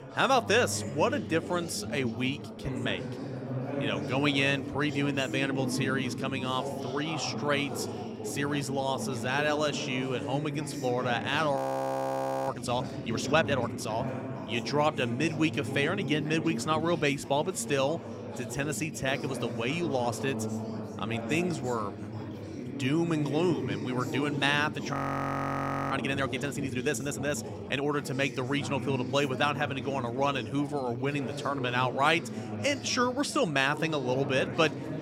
How about this? What a difference a week can make? You know, going in, previewing that Vanderbilt series, coming off three straight series losses at LSU, at home against Florida, at Arkansas you were swept at Arkansas. You dropped a midweek affair and again midweeks not real baseball but still to Tennessee Tech it was the way you lost it. I mean, things were doom and gloom and we were doing math and trying to get in there. Okay, Tennessee needs to do this and this and this in order to make the regional field to play without having to go on a run in Hoover or winning the tournament outright. And sure, we're still mathing a little bit, but